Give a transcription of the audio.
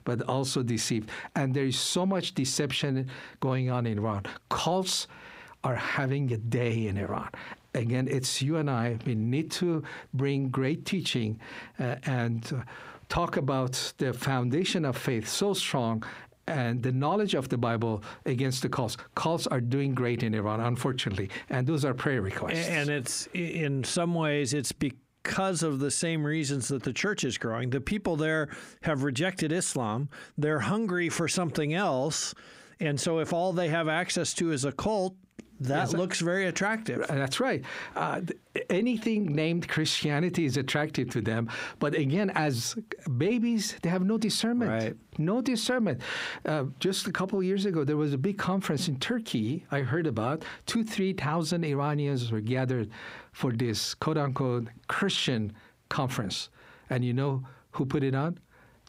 but also deceived. And there is so much deception going on in Iran. Cults are having a day in Iran. Again, it's you and I. We need to bring great teaching uh, and uh, talk about the foundation of faith so strong. And the knowledge of the Bible against the cults. Cults are doing great in Iran, unfortunately. And those are prayer requests. And, and it's in some ways, it's because of the same reasons that the church is growing. The people there have rejected Islam. They're hungry for something else. And so, if all they have access to is a cult, that yes, looks very attractive. That's right. Uh, anything named Christianity is attractive to them. But again, as babies, they have no discernment. Right. No discernment. Uh, just a couple of years ago, there was a big conference in Turkey, I heard about, two, 3,000 Iranians were gathered for this quote-unquote "Christian conference." And you know who put it on?